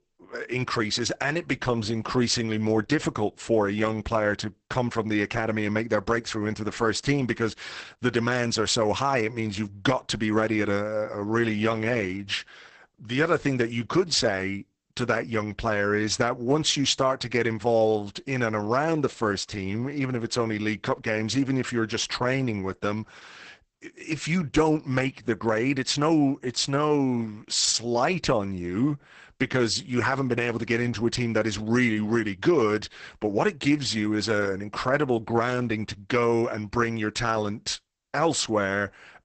increases and it becomes increasingly more difficult for a young player to come from the academy and make their breakthrough into the first team because the demands are so high it means you've got to be ready at a, a really young age the other thing that you could say to that young player is that once you start to get involved in and around the first team even if it's only league cup games even if you're just training with them if you don't make the grade it's no it's no slight on you because you haven't been able to get into a team that is really really good but what it gives you is a, an incredible grounding to go and bring your talent elsewhere